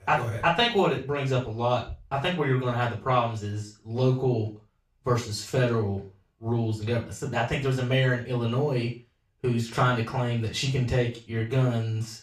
ahead. I think what it brings up a lot. I think where you're going to have the problems is local versus federal rules and government. So I think there's a mayor in Illinois who's trying to claim that she can take your guns